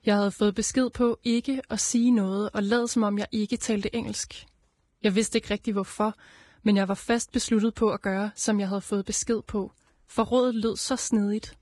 Jeg havde fået besked på ikke at sige noget og lad som om jeg ikke talte engelsk. Jeg vidste ikke rigtig hvorfor, men jeg var fast besluttet på at gøre, som jeg havde fået besked på. For rådet lød så snedigt.